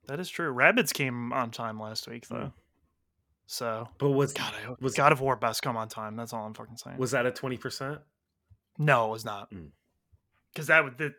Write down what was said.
That is true. Rabbits came on time last week though. Uh. So, but was God, I, was God of War best come on time? That's all I'm fucking saying. Was that a twenty percent? No, it was not. Because mm. that,